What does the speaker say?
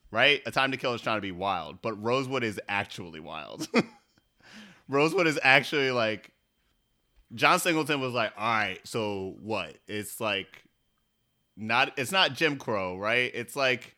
right a time to kill is trying to be wild but rosewood is actually wild rosewood is actually like john singleton was like all right so what it's like not it's not jim crow right it's like